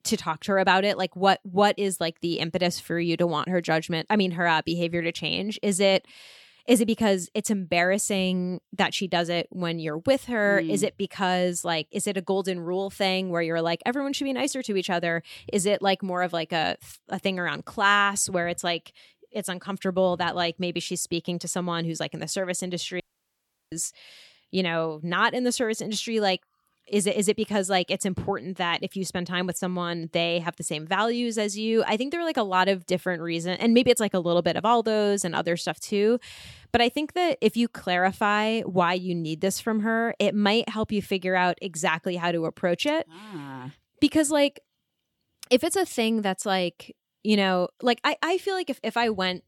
to talk to her about it. Like what what is like the impetus for you to want her judgment? I mean her uh, behavior to change. Is it is it because it's embarrassing that she does it when you're with her? Mm. Is it because like is it a golden rule thing where you're like everyone should be nicer to each other? Is it like more of like a a thing around class where it's like it's uncomfortable that like maybe she's speaking to someone who's like in the service industry she's you know not in the service industry like is it is it because like it's important that if you spend time with someone they have the same values as you i think there are like a lot of different reasons and maybe it's like a little bit of all those and other stuff too but i think that if you clarify why you need this from her it might help you figure out exactly how to approach it ah. because like if it's a thing that's like you know like i, I feel like if, if i went